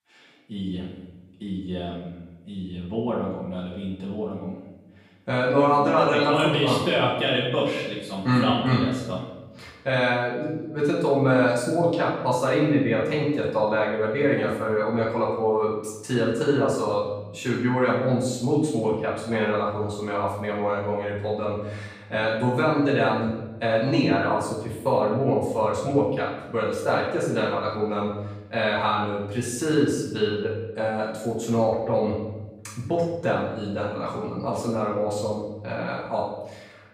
i, i, i vår eller vintervåren någon gång. Då, eller vintervår någon gång. Eh, några andra det relation- kommer att bli stökare börs liksom mm, fram till mm. dess. Då. Jag eh, vet inte om eh, small cap passar in i det tänket av lägre värderingar. För Om jag kollar på TLT, alltså 20-åriga bonds mot small cap som är en relation som jag har haft med många gånger i podden eh, då vänder den eh, ner, alltså till förmån för small cap. började stärkas i den relationen eh, här nu precis vid eh, 2018-botten i den relationen. Alltså när det var som... Eh, ja